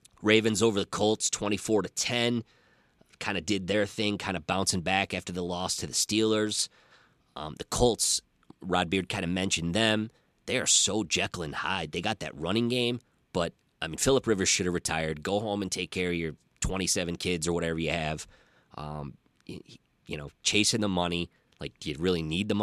Ravens over the Colts 24 to 10 Kind of did their thing, kind of bouncing back after the loss to the Steelers. Um, the Colts, Rod Beard, kind of mentioned them. They are so Jekyll and Hyde. They got that running game, but I mean, Philip Rivers should have retired. Go home and take care of your 27 kids or whatever you have. Um, you, you know, chasing the money. Like, do you really need the